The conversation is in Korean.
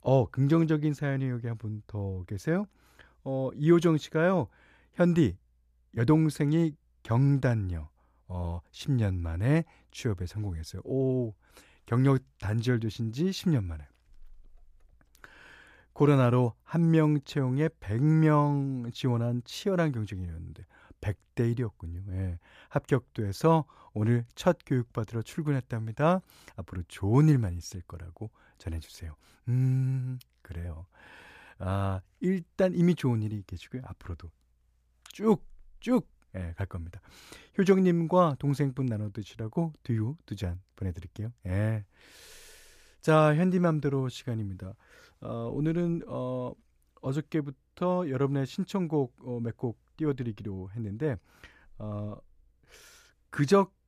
어, 긍정적인 사연이 여기 한분더 계세요. 어, 이호정 씨가요. 현디 여동생이 경단녀. 어, 10년 만에 취업에 성공했어요. 오. 경력 단절되신 지 10년 만에. 코로나로 한명 채용에 100명 지원한 치열한 경쟁이었는데. 1 0 0대1이었군요 예, 합격돼서 오늘 첫 교육받으러 출근했답니다. 앞으로 좋은 일만 있을 거라고 전해주세요. 음, 그래요. 아, 일단 이미 좋은 일이 계시고요. 앞으로도 쭉, 쭉, 예, 갈 겁니다. 효정님과 동생분 나눠 드시라고 두유 두잔 보내드릴게요. 예, 자, 현디맘대로 시간입니다. 어, 오늘은 어, 어저께부터 여러분의 신청곡, 어, 몇곡 띄워드리기로 했는데 어,